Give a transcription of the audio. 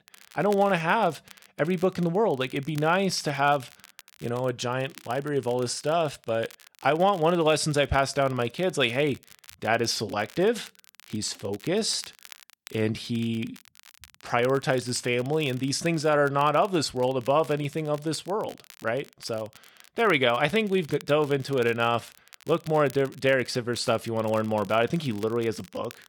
I don't want to have every book in the world. Like it'd be nice to have you know, a giant library of all this stuff. But I want one of the lessons I pass down to my kids, like, hey, dad is selective, he's focused, and he prioritizes family and these things that are not of this world above anything of this world, right? So there we go. I think we've dove into it enough. Look more at Derek Siver's stuff if you want to learn more about I think he literally has a book.